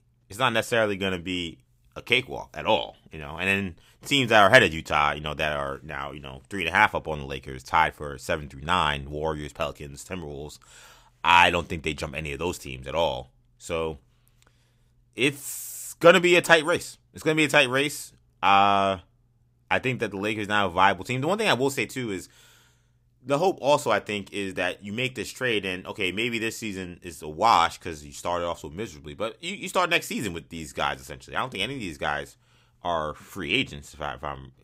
it's not necessarily going to be a cakewalk at all, you know. And then teams that are ahead of Utah, you know, that are now, you know, three and a half up on the Lakers, tied for 7 through 9, Warriors, Pelicans, Timberwolves. I don't think they jump any of those teams at all. So it's, Going to be a tight race. It's going to be a tight race. Uh I think that the Lakers are now a viable team. The one thing I will say too is the hope. Also, I think is that you make this trade and okay, maybe this season is a wash because you started off so miserably. But you, you start next season with these guys essentially. I don't think any of these guys are free agents. If, I, if I'm